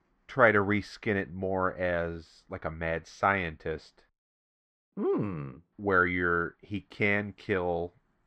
try to reskin it more as like a mad scientist. Mm. Where you're he can kill,